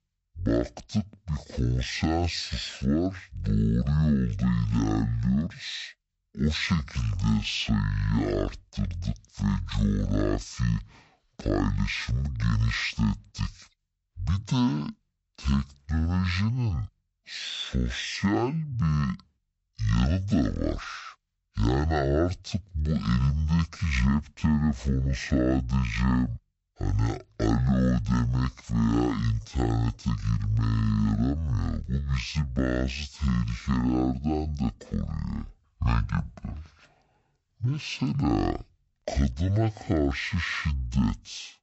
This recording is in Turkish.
Baktık bir konsensus var, doğru yolda ilerliyoruz. O şekilde sayıyı arttırdık ve coğrafi paylaşımı genişlettik. Bir de teknolojinin sosyal bir yanı da var. Yani artık bu elimdeki cep telefonu sadece hani alo demek veya internete girmeye yaramıyor. Bu bizi bazı tehlikelerden de koruyor. Ne gibi? Mesela kadına karşı şiddet.